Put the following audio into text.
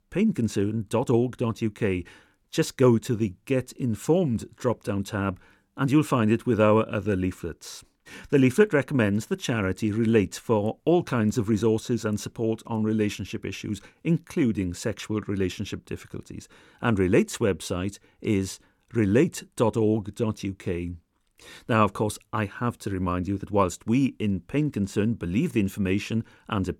painconcern.org.uk. Just go to the Get Informed drop down tab and you'll find it with our other leaflets. The leaflet recommends the charity Relate for all kinds of resources and support on relationship issues, including sexual relationship difficulties. And RELATE's website is relate.org.uk. Now of course I have to remind you that whilst we in pain concern believe the information and